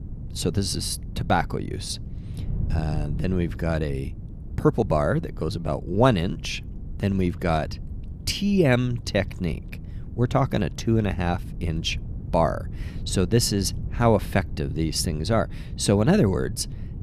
so this is tobacco use. Uh, then we've got a purple bar that goes about one inch. Then we've got TM technique. We're talking a two and a half inch bar. So this is how effective these things are. So, in other words,